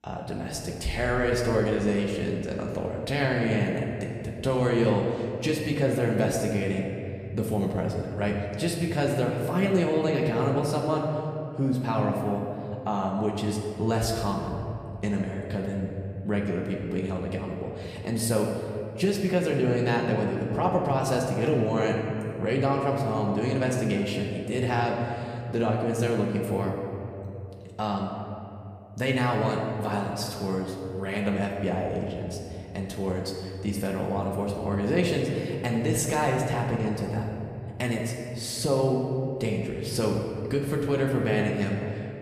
uh, domestic terrorist organizations and authoritarian and dictatorial just because they're investigating the former president right just because they're finally holding accountable someone who's powerful um which is less common in america than regular people being held accountable and so just because they're doing that they went through the proper process to get a warrant raid donald trump's home doing an investigation he did have the documents they were looking for um they now want violence towards random FBI agents and towards these federal law enforcement organizations, and this guy is tapping into that, and it's so dangerous. So good for Twitter for banning him,